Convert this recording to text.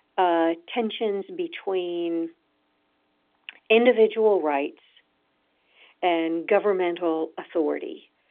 uh, tensions between individual rights and governmental authority